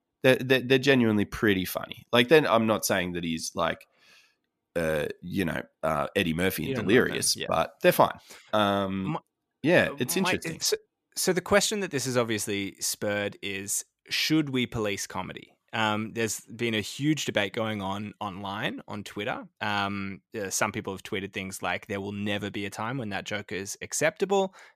They're, they're, they're genuinely pretty funny like then i'm not saying that he's like uh you know uh, eddie murphy in delirious yeah. but they're fine um my, yeah it's my, interesting so so the question that this is obviously spurred is should we police comedy um, there's been a huge debate going on online on Twitter. Um, some people have tweeted things like, there will never be a time when that joke is acceptable.